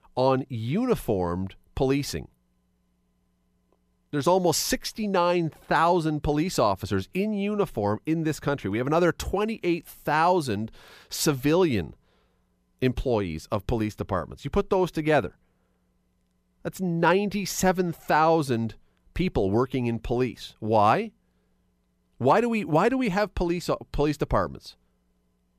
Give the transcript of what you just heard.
on uniformed policing. There's almost 69,000 police officers in uniform in this country. We have another 28,000 civilian employees of police departments. You put those together, that's 97,000 people working in police. Why? Why do, we, why do we have police, uh, police departments